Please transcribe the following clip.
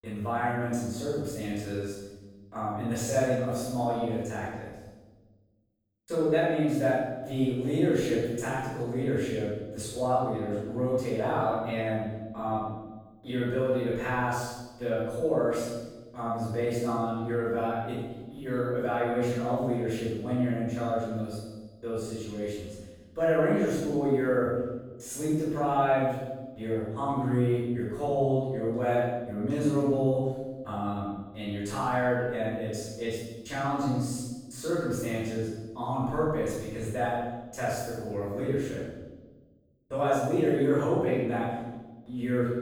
environments and circumstances um, in the setting of small unit tactics. So that means that the leadership, the tactical leadership, the squad leaders rotate out, and um, your ability to pass the course um, is based on your eva- your evaluation of leadership when you're in charge in those those situations. But at Ranger School, you're sleep deprived, you're hungry, you're cold, you're wet, you're miserable, um, and you're tired, and it's it's challenging s- circumstances. On purpose because that tests the core of leadership so as a leader you're hoping that your